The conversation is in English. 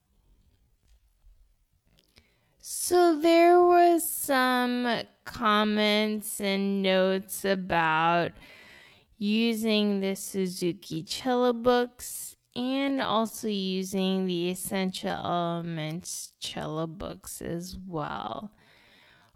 so there was some comments and notes about using the suzuki cello books and also using the essential elements cello books as well